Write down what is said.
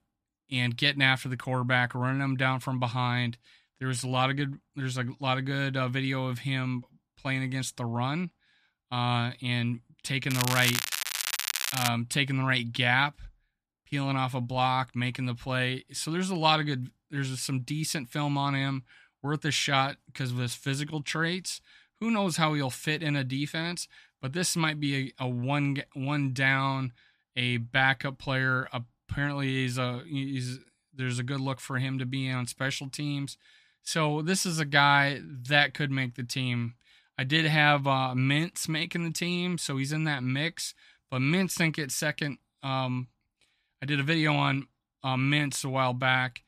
and getting after the quarterback, running him down from behind. There's a lot of good. There's a lot of good uh, video of him playing against the run, uh, and taking the right, um, taking the right gap. Healing off a block, making the play. So there's a lot of good. There's some decent film on him. Worth a shot because of his physical traits. Who knows how he'll fit in a defense? But this might be a, a one one down, a backup player. Apparently he's a. He's, there's a good look for him to be on special teams. So this is a guy that could make the team. I did have uh, Mints making the team, so he's in that mix. But Mints think it's second. Um, I did a video on uh, Mints a while back,